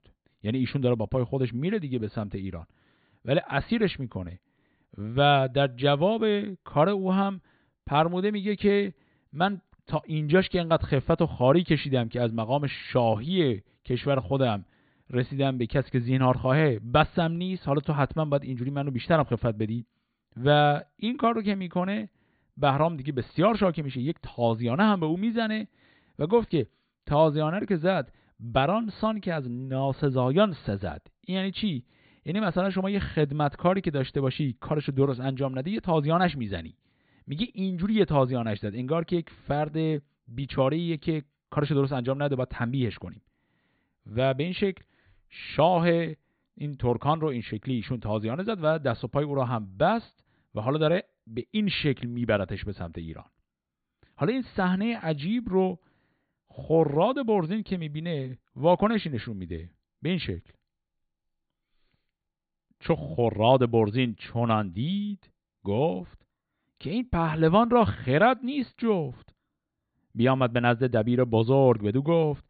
یعنی ایشون داره با پای خودش میره دیگه به سمت ایران ولی اسیرش میکنه و در جواب کار او هم پرموده میگه که من تا اینجاش که انقدر خفت و خاری کشیدم که از مقام شاهی کشور خودم رسیدم به کسی که زینار خواهه بسم نیست حالا تو حتما باید اینجوری منو بیشترم خفت بدی و این کار رو که میکنه بهرام دیگه بسیار شاکه میشه یک تازیانه هم به او میزنه و گفت که تازیانه رو که زد بران سان که از ناسزایان سزد این یعنی چی یعنی مثلا شما یه خدمتکاری که داشته باشی کارش رو درست انجام نده یه تازیانش میزنی میگه اینجوری یه تازیانش زد انگار که یک فرد بیچاره ای که کارش درست انجام نده باید تنبیهش کنیم و به این شکل شاه این ترکان رو این شکلی ایشون تازیانه زد و دست و پای او را هم بست و حالا داره به این شکل میبردش به سمت ایران حالا این صحنه عجیب رو خوراد برزین که میبینه واکنشی نشون میده به این شکل چو خوراد برزین چونان دید گفت که این پهلوان را خرد نیست جفت بیامد به نزد دبیر بزرگ بدو گفت